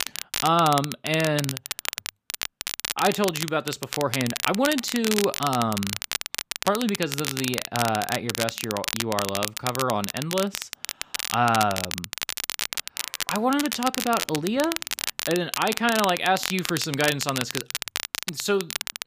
Um, and I told you about this beforehand. I wanted to, um, partly because of the uh, "At Your Best, You You Are Love" cover on Endless. Um, I wanted to talk about Aaliyah, and then I kind of like asked you for some guidance on this because, so